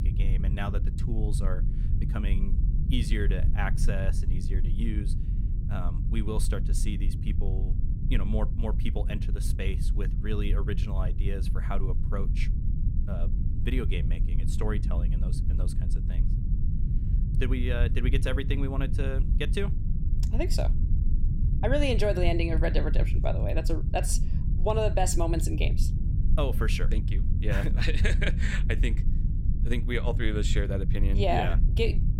a game. And now that the tools are becoming Easier to access and easier to use. Um, we will start to see these people, you know, more more people enter the space with really original ideas for how to approach uh, video game making and storytelling and those and those kinds of things. Did we uh, did we get to everything we wanted to get to? I think so. I really enjoyed the ending of Red Dead Redemption. By the way, that's a that's one of the best moments in games. Oh, for sure. Thank you. Yeah, I think I think we all three of us share that opinion. Yeah. yeah. Get,